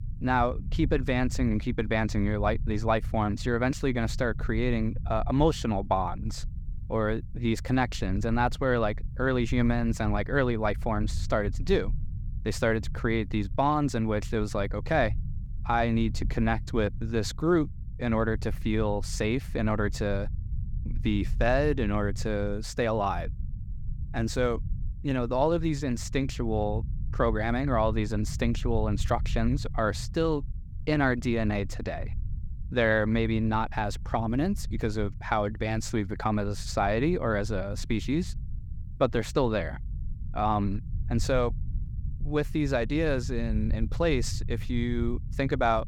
Now keep advancing and keep advancing your life. These life forms. You're eventually going to start creating uh, emotional bonds or these connections, and that's where like early humans and like early life forms started to do. They started to create these bonds in which it was like, okay, I need to connect with this group in order to feel safe, in order to be fed, in order to stay alive. And so, you know, the, all of these instinctual. Programming or all these instinctual instructions are still in our DNA today. They're maybe not as prominent because of how advanced we've become as a society or as a species, but they're still there. Um, and so, with these ideas in in place, if you think about